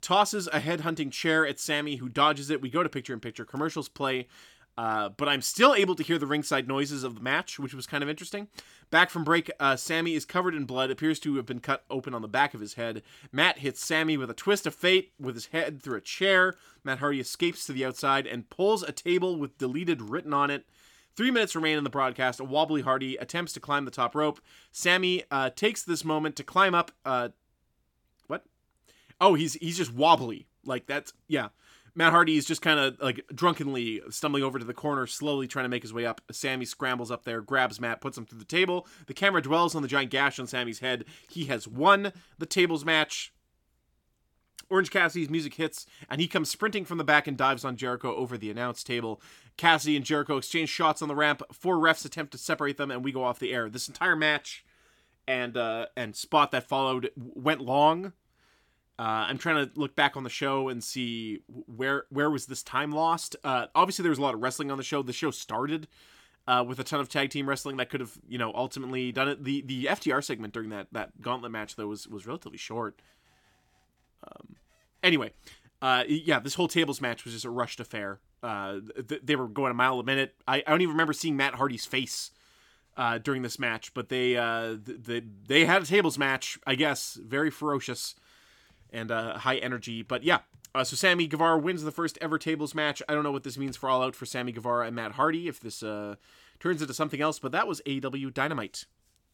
tosses a head hunting chair at Sammy, who dodges it. We go to picture in picture. Commercials play. Uh, but I'm still able to hear the ringside noises of the match which was kind of interesting. Back from break uh, Sammy is covered in blood appears to have been cut open on the back of his head. Matt hits Sammy with a twist of fate with his head through a chair. Matt Hardy escapes to the outside and pulls a table with deleted written on it. Three minutes remain in the broadcast a wobbly Hardy attempts to climb the top rope. Sammy uh, takes this moment to climb up uh what oh he's he's just wobbly like that's yeah. Matt Hardy is just kind of like drunkenly stumbling over to the corner, slowly trying to make his way up. Sammy scrambles up there, grabs Matt, puts him through the table. The camera dwells on the giant gash on Sammy's head. He has won the tables match. Orange Cassidy's music hits, and he comes sprinting from the back and dives on Jericho over the announced table. Cassidy and Jericho exchange shots on the ramp. Four refs attempt to separate them, and we go off the air. This entire match, and uh and spot that followed w- went long. Uh, I'm trying to look back on the show and see where where was this time lost. Uh, obviously there was a lot of wrestling on the show the show started uh, with a ton of tag team wrestling that could have you know ultimately done it the the FTR segment during that that gauntlet match though was was relatively short. Um, anyway uh yeah, this whole tables match was just a rushed affair. Uh, th- they were going a mile a minute. I, I don't even remember seeing Matt Hardy's face uh during this match but they uh, th- they, they had a tables match, I guess very ferocious. And uh, high energy. But yeah, uh, so Sammy Guevara wins the first ever tables match. I don't know what this means for All Out for Sammy Guevara and Matt Hardy, if this uh, turns into something else, but that was AW Dynamite